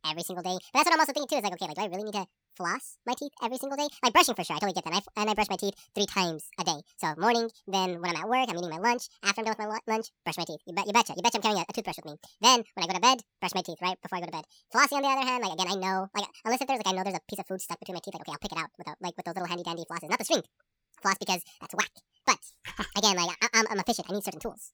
every single day. But that's what I'm also thinking too. Is like, okay, like, do I really need to floss my teeth every single day? Like brushing for sure. I totally get that. and I, f- and I brush my teeth three times a day. So morning, then when I'm at work, I'm eating my lunch. After I'm done with my lo- lunch, brush my teeth. You bet. You betcha. You betcha. I'm carrying a-, a toothbrush with me. Then when I go to bed, brush my teeth right before I go to bed. Flossing, on the other hand, like again, I know, like unless if there's like I know there's a piece of food stuck between my teeth, like okay, I'll pick it out without like with those little handy dandy flosses, not the string floss because that's whack. But again, like I'm I'm efficient. I need certain tools.